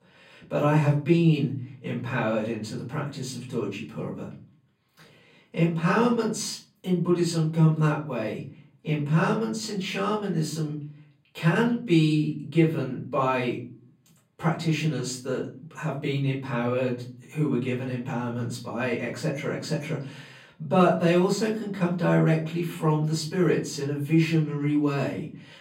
but I have been empowered into the practice of Purva. Empowerments in Buddhism come that way. Empowerments in shamanism can be given by practitioners that have been empowered, who were given empowerments by etc. etc. But they also can come directly from the spirits in a visionary way,